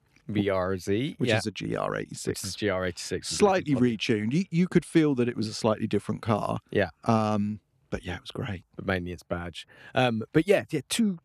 BRZ, which yeah. is a GR86. This is GR86, slightly really retuned. You, you could feel that it was a slightly different car. Yeah. Um, but yeah, it was great. But mainly, it's badge. Um, but yeah, yeah, two